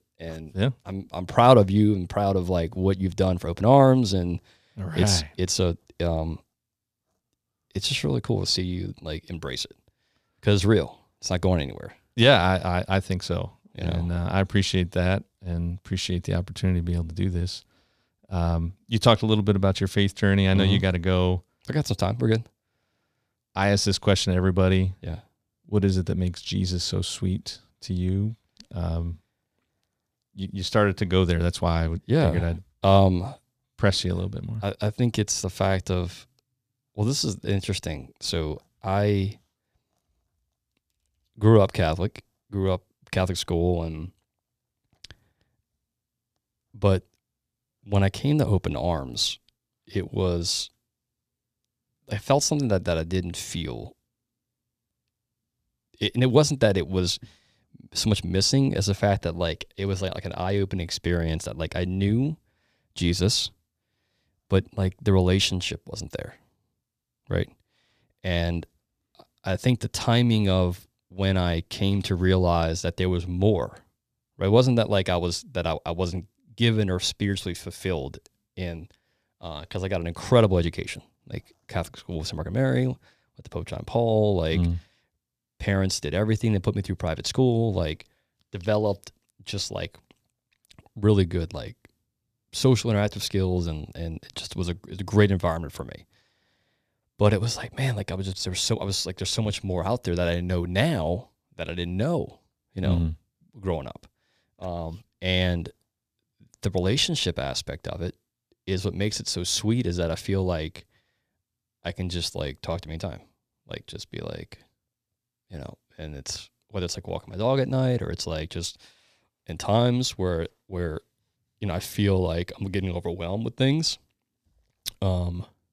and yeah. i'm i'm proud of you and proud of like what you've done for open arms and right. it's it's a um it's just really cool to see you like embrace it because it's real it's not going anywhere yeah i, I, I think so you yeah. know? and uh, i appreciate that and appreciate the opportunity to be able to do this um, you talked a little bit about your faith journey i know mm-hmm. you got to go I got some time. We're good. I ask this question to everybody. Yeah, what is it that makes Jesus so sweet to you? Um, you, you started to go there. That's why I would. Yeah, figured I'd um, press you a little bit more. I, I think it's the fact of. Well, this is interesting. So I grew up Catholic. Grew up Catholic school, and but when I came to open arms, it was i felt something that that i didn't feel it, and it wasn't that it was so much missing as the fact that like it was like, like an eye-opening experience that like i knew jesus but like the relationship wasn't there right and i think the timing of when i came to realize that there was more right. It wasn't that like i was that i, I wasn't given or spiritually fulfilled in because uh, i got an incredible education like catholic school with st. mark and mary with the pope john paul like mm. parents did everything they put me through private school like developed just like really good like social interactive skills and, and it just was a, it was a great environment for me but it was like man like i was just there was so i was like there's so much more out there that i know now that i didn't know you know mm. growing up um and the relationship aspect of it is what makes it so sweet is that i feel like i can just like talk to me time like just be like you know and it's whether it's like walking my dog at night or it's like just in times where where you know i feel like i'm getting overwhelmed with things um